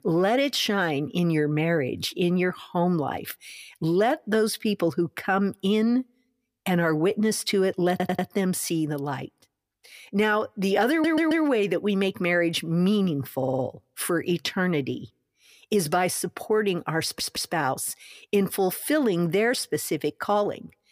Let it shine in your marriage, in your home life. Let those people who come in And our witness to it, let them see the light. Now, the other way that we make marriage meaningful for eternity is by supporting our spouse in fulfilling their specific calling.